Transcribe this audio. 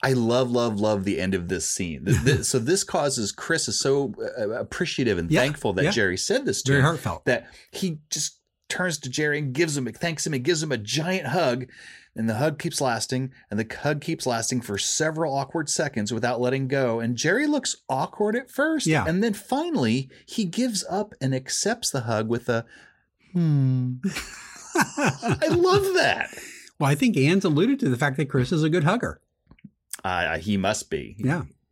I love love love the end of this scene. The, this, so this causes Chris is so uh, appreciative and yeah, thankful that yeah. Jerry said this. to Very heartfelt. That he just turns to Jerry and gives him, thanks him, and gives him a giant hug, and the hug keeps lasting, and the hug keeps lasting for several awkward seconds without letting go. And Jerry looks awkward at first, yeah. and then finally he gives up and accepts the hug with a hmm. I love that. Well, I think Anne's alluded to the fact that Chris is a good hugger. Uh, he must be. Yeah.